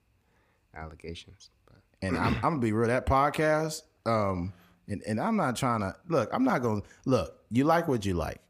allegations and I'm, I'm gonna be real. That podcast, um, and and I'm not trying to look. I'm not going to, look. You like what you like,